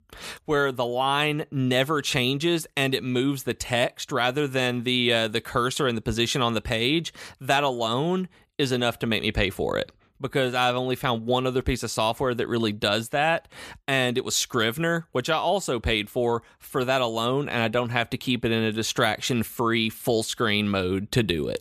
where the line never changes and it moves the text rather than the uh, the cursor and the position on the page. That alone is enough to make me pay for it because I've only found one other piece of software that really does that, and it was Scrivener, which I also paid for, for that alone, and I don't have to keep it in a distraction-free full-screen mode to do